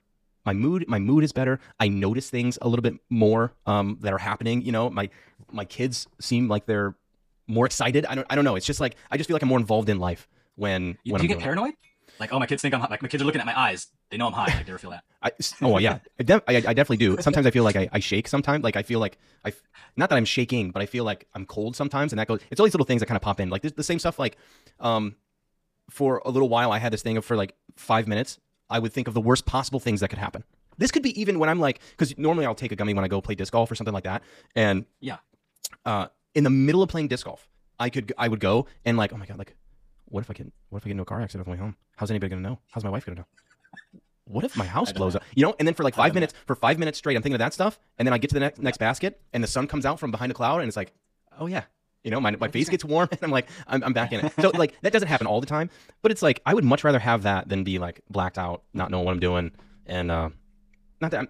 My mood, my mood is better. I notice things a little bit more um, that are happening. You know, my my kids seem like they're more excited. I don't. I don't know. It's just like I just feel like I'm more involved in life when you, when do I'm. Do you doing get paranoid? It. Like, oh, my kids think I'm hot. Like, my kids are looking at my eyes. They know I'm hot. I, like, they ever feel that? I, oh, yeah. I, de- I, I definitely do. Sometimes I feel like I, I shake sometimes. Like, I feel like I – not that I'm shaking, but I feel like I'm cold sometimes. And that goes – it's all these little things that kind of pop in. Like, this, the same stuff, like, um for a little while, I had this thing of for, like, five minutes, I would think of the worst possible things that could happen. This could be even when I'm like cuz normally I'll take a gummy when I go play disc golf or something like that and yeah uh in the middle of playing disc golf I could I would go and like oh my god like what if I can what if I get into a car accident on the way home how's anybody going to know how's my wife going to know what if my house blows up you know and then for like I 5 minutes that. for 5 minutes straight I'm thinking of that stuff and then I get to the next next yeah. basket and the sun comes out from behind a cloud and it's like oh yeah you know my my That's face true. gets warm and i'm like i'm i'm back yeah. in it so like that doesn't happen all the time but it's like i would much rather have that than be like blacked out not knowing what i'm doing and uh not that i'm